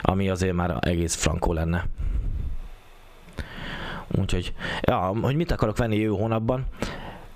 ami azért már egész frankó lenne. Úgyhogy, ja, hogy mit akarok venni jövő hónapban, mm,